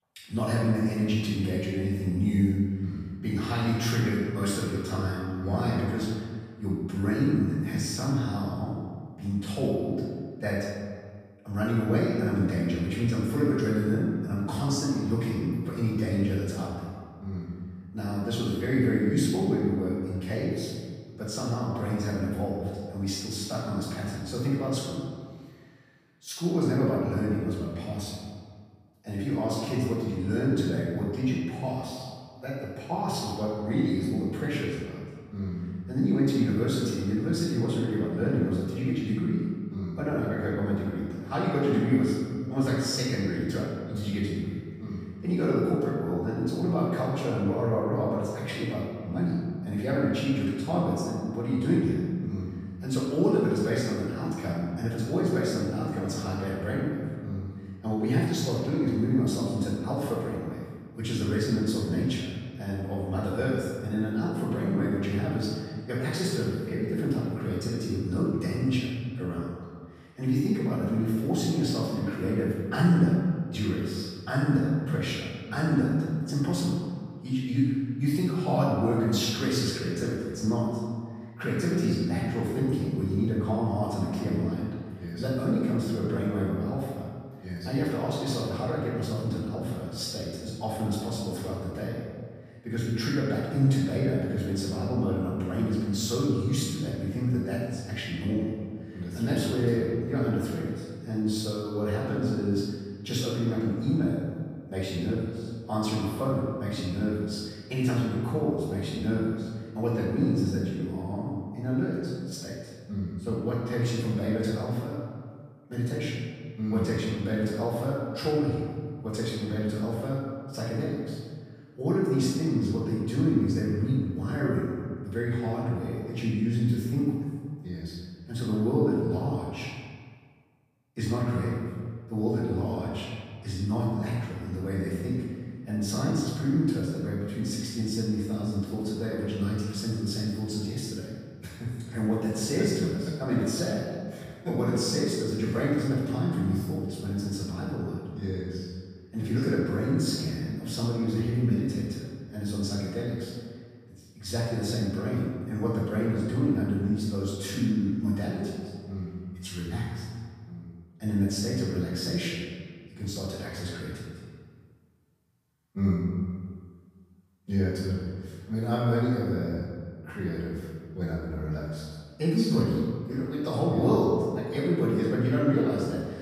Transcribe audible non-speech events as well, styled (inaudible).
Not having the energy to engage in anything new, mm. being highly triggered most of your time. Mm. Why? Because your brain has somehow been told that I'm running away and I'm in danger, which means I'm full of adrenaline and I'm constantly looking for any danger that's out there. Mm. Now, this was very, very useful when we were in caves, but somehow our brains haven't evolved and we're still stuck on this pattern. So think about school. School was never about learning, it was about passing. And if you ask kids, what did you learn today or did you pass? That the pass is what really is all the pressure is about. Mm. And then you went to university and university wasn't really about learning. It was like, did you get your degree? Mm. Oh, no, no okay, okay, I got my degree. How you got your degree was almost like secondary to, did you get your degree? Mm. Then you go to the corporate world and it's all about culture and rah, rah, rah, but it's actually about money. And if you haven't achieved your targets, then what are you doing here? Mm. And so all of it is based on an outcome. And if it's always based on an outcome, it's a high beta brainwave. Mm. And what we have to start doing is moving ourselves into an alpha brainwave, which is the resonance of nature and of Mother Earth. And in an alpha brainwave, what you have is you have access to a very different type of creativity with no danger around. And if you think about it, when you're forcing yourself to be creative under duress, under pressure, mm-hmm. under t- it's impossible. You, you, you think hard work and stress is creativity, it's not. Creativity is lateral thinking where you need a calm heart and a clear mind. Yes. And that only comes through a brainwave of alpha. Yes. now you have to ask yourself well, how do i get myself into an alpha state as often as possible throughout the day because we trigger back into beta because we're in survival mode and our brain has been so used to that we think that that is actually normal and that's where you're under threat and so what happens is just opening up an email makes you nervous answering a phone makes you nervous anytime somebody calls makes you nervous and what that means is that you are in alert state mm. so what takes you from beta to alpha meditation What takes you from beta to alpha? Trauma healing. What takes you from beta to alpha? Psychedelics. All of these things, what they're doing is they're rewiring the very hardware that you're using to think with. Yes. And so the world at large is not creative. The world at large is not lateral in the way they think. And science is proving to us that we have between 60 and 70,000 thoughts a day, of which 90% are the same thoughts as yesterday. (laughs) (laughs) and what that says to us, I mean, it's sad, but what it says to us is that your brain doesn't have time for new thoughts when it's in survival mode. Yes. And yes. if you look at a brain scan of somebody who's a heavy meditator and is on psychedelics, it's exactly the same brain. And what the brain is doing underneath those two modalities, mm. it's relaxed. Mm. And in that state of relaxation, you can start to access creativity. Mm. Yeah, totally. I mean, I'm only ever creative when I'm in a relaxed everybody stage. you know like the whole yeah. world like everybody is but you don't realize that